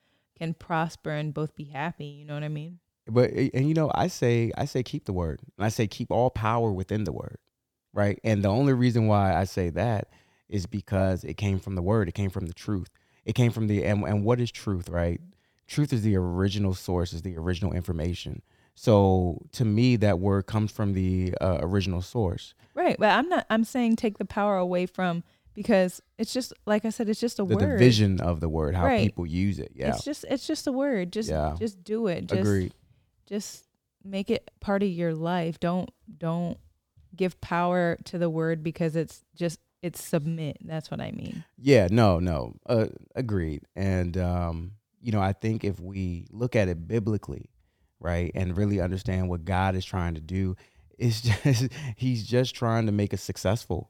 can prosper and both be happy you know what i mean but and, and you know I say I say keep the word and I say keep all power within the word, right? And the only reason why I say that is because it came from the word, it came from the truth, it came from the and, and what is truth, right? Truth is the original source, is the original information. So to me, that word comes from the uh, original source, right? But well, I'm not. I'm saying take the power away from because it's just like I said, it's just a the, word. The vision of the word, how right. people use it. Yeah, it's just it's just a word. Just yeah. just do it. Just- Agree just make it part of your life don't don't give power to the word because it's just it's submit that's what I mean yeah no no uh, agreed and um, you know I think if we look at it biblically right and really understand what God is trying to do it's just he's just trying to make us successful